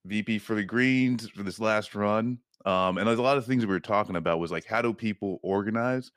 VP for the Greens for this last run, um, and there's a lot of things that we were talking about was like, how do people organize,